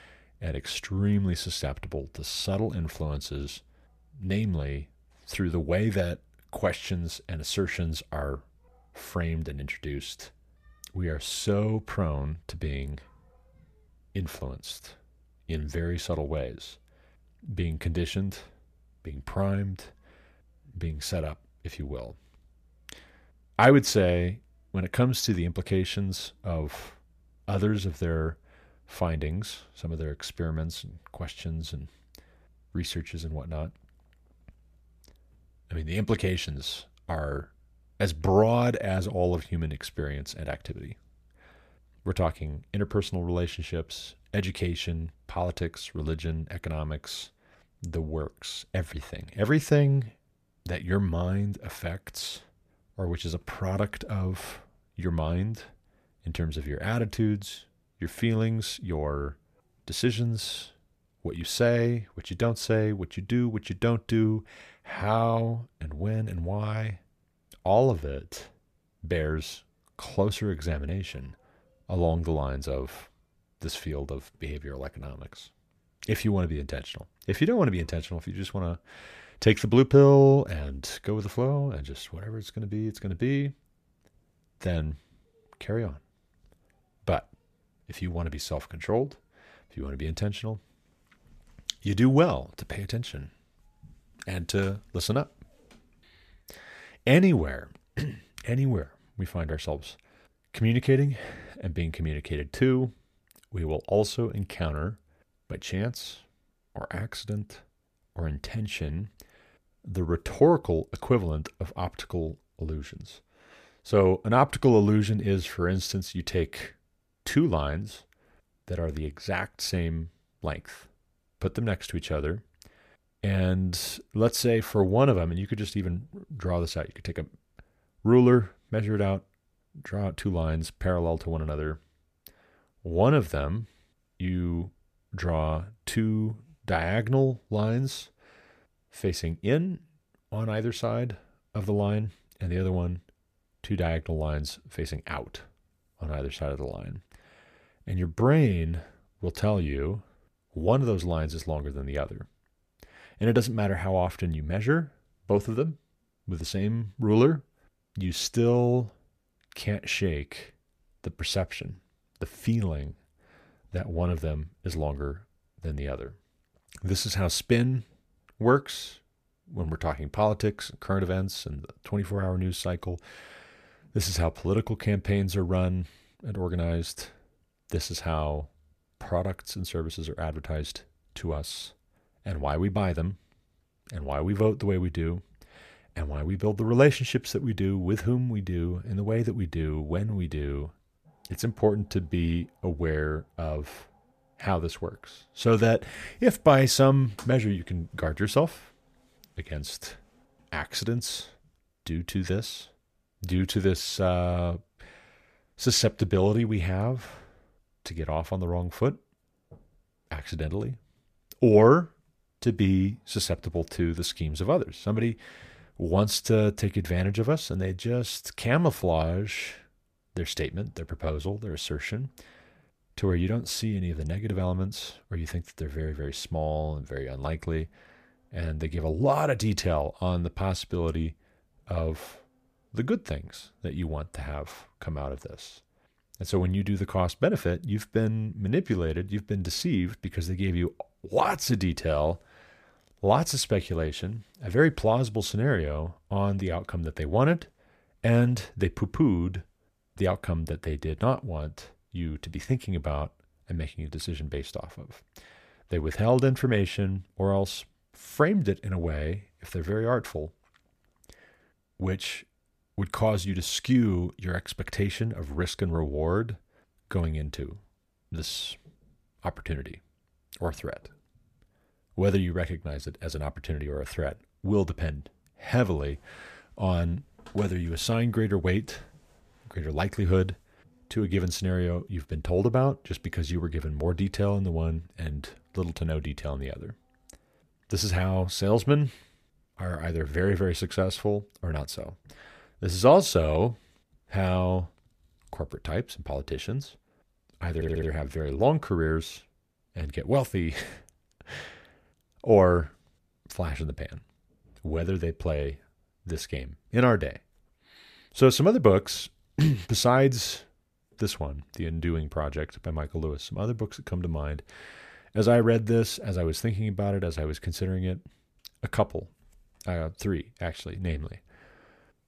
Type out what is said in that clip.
And extremely susceptible to subtle influences, namely through the way that questions and assertions are framed and introduced. We are so prone to being influenced in very subtle ways, being conditioned, being primed, being set up, if you will. I would say, when it comes to the implications of others, of their Findings, some of their experiments and questions and researches and whatnot. I mean, the implications are as broad as all of human experience and activity. We're talking interpersonal relationships, education, politics, religion, economics, the works, everything. Everything that your mind affects or which is a product of your mind in terms of your attitudes. Your feelings, your decisions, what you say, what you don't say, what you do, what you don't do, how and when and why, all of it bears closer examination along the lines of this field of behavioral economics. If you want to be intentional, if you don't want to be intentional, if you just want to take the blue pill and go with the flow and just whatever it's going to be, it's going to be, then carry on. If you want to be self controlled, if you want to be intentional, you do well to pay attention and to listen up. Anywhere, anywhere we find ourselves communicating and being communicated to, we will also encounter by chance or accident or intention the rhetorical equivalent of optical illusions. So, an optical illusion is, for instance, you take two lines that are the exact same length put them next to each other and let's say for one of them and you could just even draw this out you could take a ruler measure it out draw two lines parallel to one another one of them you draw two diagonal lines facing in on either side of the line and the other one two diagonal lines facing out on either side of the line and your brain will tell you one of those lines is longer than the other. And it doesn't matter how often you measure both of them with the same ruler, you still can't shake the perception, the feeling that one of them is longer than the other. This is how spin works when we're talking politics and current events and the 24 hour news cycle. This is how political campaigns are run and organized. This is how products and services are advertised to us, and why we buy them, and why we vote the way we do, and why we build the relationships that we do with whom we do in the way that we do when we do. It's important to be aware of how this works so that if by some measure you can guard yourself against accidents due to this, due to this uh, susceptibility we have. To get off on the wrong foot accidentally or to be susceptible to the schemes of others. Somebody wants to take advantage of us and they just camouflage their statement, their proposal, their assertion to where you don't see any of the negative elements or you think that they're very, very small and very unlikely. And they give a lot of detail on the possibility of the good things that you want to have come out of this. And so, when you do the cost benefit, you've been manipulated, you've been deceived because they gave you lots of detail, lots of speculation, a very plausible scenario on the outcome that they wanted. And they poo pooed the outcome that they did not want you to be thinking about and making a decision based off of. They withheld information or else framed it in a way, if they're very artful, which. Would cause you to skew your expectation of risk and reward going into this opportunity or threat. Whether you recognize it as an opportunity or a threat will depend heavily on whether you assign greater weight, greater likelihood to a given scenario you've been told about just because you were given more detail in the one and little to no detail in the other. This is how salesmen are either very, very successful or not so. This is also how corporate types and politicians either have very long careers and get wealthy or flash in the pan, whether they play this game in our day. So, some other books besides this one, The Undoing Project by Michael Lewis, some other books that come to mind as I read this, as I was thinking about it, as I was considering it, a couple, uh, three actually, namely.